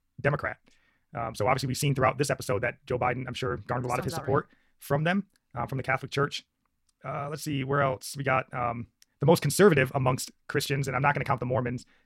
Democrat. Um, so, obviously, we've seen throughout this episode that Joe Biden, I'm sure, garnered this a lot of his support right. from them, uh, from the Catholic Church. Uh, let's see, where else we got um, the most conservative amongst Christians, and I'm not going to count the Mormons,